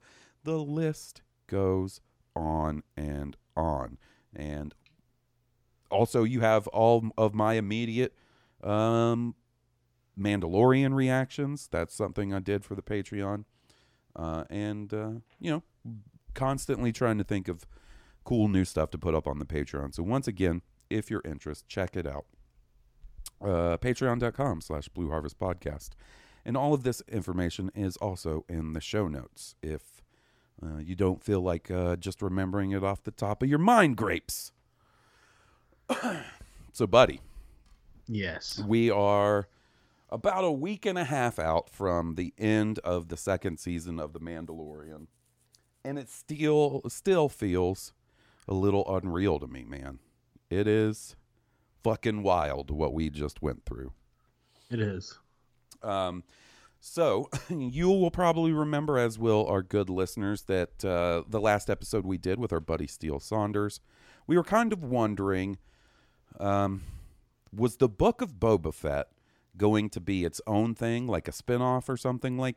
the list goes on and on and also you have all of my immediate um, mandalorian reactions that's something i did for the patreon uh, and uh, you know constantly trying to think of cool new stuff to put up on the patreon so once again if you're interested check it out uh, patreon.com slash blue harvest podcast and all of this information is also in the show notes if uh, you don't feel like uh, just remembering it off the top of your mind grapes so, buddy, yes, we are about a week and a half out from the end of the second season of The Mandalorian, and it still still feels a little unreal to me, man. It is fucking wild what we just went through. It is. Um. So you will probably remember, as will our good listeners, that uh, the last episode we did with our buddy Steele Saunders, we were kind of wondering. Um, was the book of Boba Fett going to be its own thing, like a spinoff or something